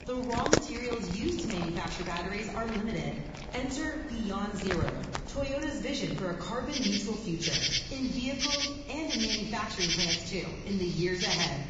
the raw materials used to manufacture batteries are limited. Enter Beyond Zero Toyota's vision for a carbon neutral future in vehicles and in manufacturing plants too in the years ahead